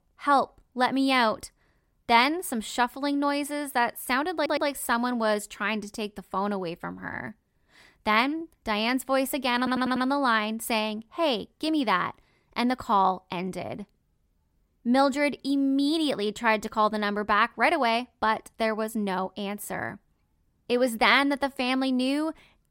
help, let me out. Then some shuffling noises that sounded like someone was trying to take the phone away from her. Then Diane's voice again on the line saying, Hey, give me that. And the call ended. Mildred immediately tried to call the number back right away, but there was no answer. It was then that the family knew.